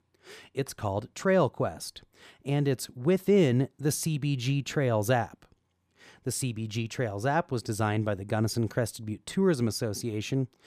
It's called Trail Quest, and it's within the CBG Trails app. The CBG Trails app was designed by the Gunnison Crested Butte Tourism Association.